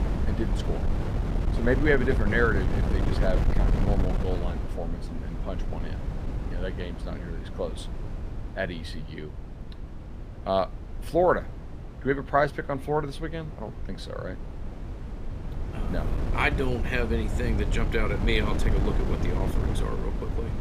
and didn't score. So maybe we have a different narrative if they just have kind of normal goal line performance and, and punch one in. You know, that game's not nearly as close at ECU. Uh, Florida, do we have a prize pick on Florida this weekend? I don't think so, right? Uh, no, I don't have anything that jumped out at me. I'll take a look at what the offerings are real quickly.